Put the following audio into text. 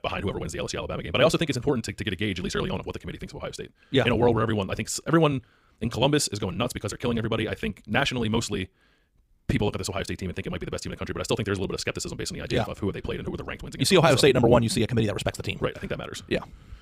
behind whoever wins the LSU Alabama game. But I also think it's important to to get a gauge at least early on of what the committee thinks of Ohio State. Yeah. In a world where everyone, I think everyone in Columbus is going nuts because they're killing everybody. I think nationally, mostly. People look at this Ohio State team and think it might be the best team in the country, but I still think there's a little bit of skepticism based on the idea yeah. of, of who have they played and who were the ranked wins against. You see Oakland, Ohio so. State number one, you see a committee that respects the team. Right, I think that matters. Yeah.